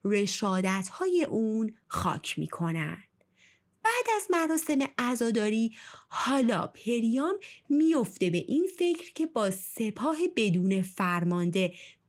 رشادت های اون خاک میکنن بعد از مراسم عزاداری حالا پریام میفته به این فکر که با سپاه بدون فرمانده